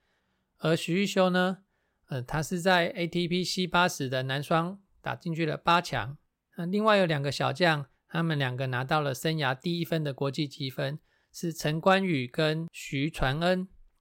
，而徐玉修呢，呃，他是在 ATP C 八十的男双打进去了八强。那、呃、另外有两个小将，他们两个拿到了生涯第一分的国际积分，是陈冠宇跟徐传恩